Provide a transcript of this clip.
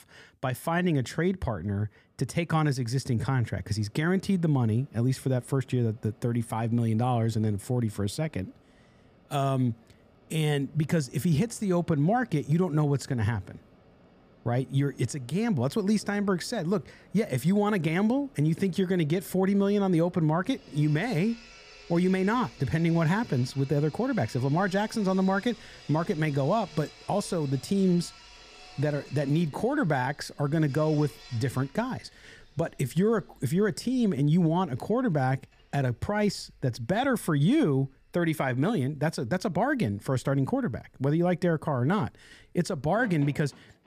by finding a trade partner to take on his existing contract. Cause he's guaranteed the money, at least for that first year that the $35 million, and then 40 for a second. Um and because if he hits the open market you don't know what's going to happen right you're it's a gamble that's what lee steinberg said look yeah if you want to gamble and you think you're going to get 40 million on the open market you may or you may not depending what happens with the other quarterbacks if lamar jackson's on the market market may go up but also the teams that are that need quarterbacks are going to go with different guys but if you're a, if you're a team and you want a quarterback at a price that's better for you Thirty-five million—that's a—that's a bargain for a starting quarterback. Whether you like Derek Carr or not, it's a bargain because